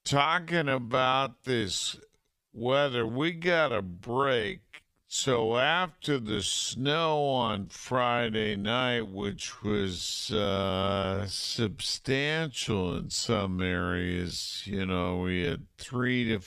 Talking about this weather we got a break so after the snow on friday night which was uh, substantial in some areas you know we had 3 to